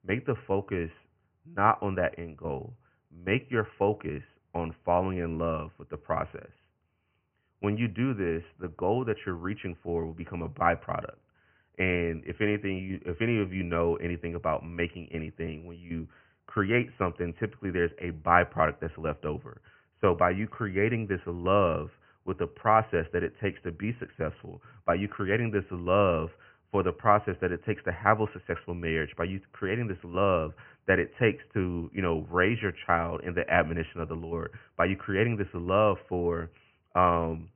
make the focus not on that end goal make your focus on falling in love with the process. When you do this, the goal that you're reaching for will become a byproduct. And if anything you if any of you know anything about making anything, when you create something, typically there's a byproduct that's left over. So by you creating this love with the process that it takes to be successful, by you creating this love, for the process that it takes to have a successful marriage by you creating this love that it takes to you know raise your child in the admonition of the lord by you creating this love for um